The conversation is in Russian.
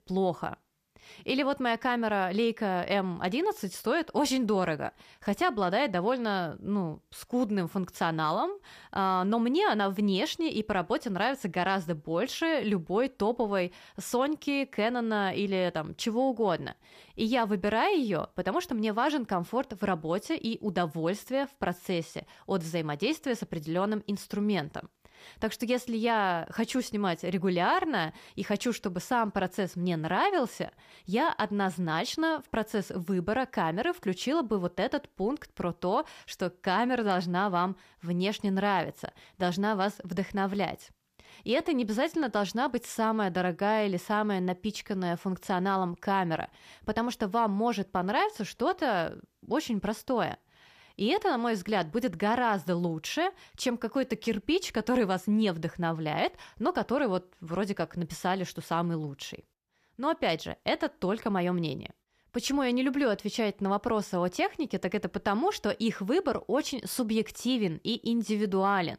плохо. Или вот моя камера Leica M11 стоит очень дорого, хотя обладает довольно ну, скудным функционалом, но мне она внешне и по работе нравится гораздо больше любой топовой соньки, Canon или там, чего угодно. И я выбираю ее, потому что мне важен комфорт в работе и удовольствие в процессе от взаимодействия с определенным инструментом. Так что если я хочу снимать регулярно и хочу, чтобы сам процесс мне нравился, я однозначно в процесс выбора камеры включила бы вот этот пункт про то, что камера должна вам внешне нравиться, должна вас вдохновлять. И это не обязательно должна быть самая дорогая или самая напичканная функционалом камера, потому что вам может понравиться что-то очень простое. И это, на мой взгляд, будет гораздо лучше, чем какой-то кирпич, который вас не вдохновляет, но который вот вроде как написали, что самый лучший. Но опять же, это только мое мнение. Почему я не люблю отвечать на вопросы о технике, так это потому, что их выбор очень субъективен и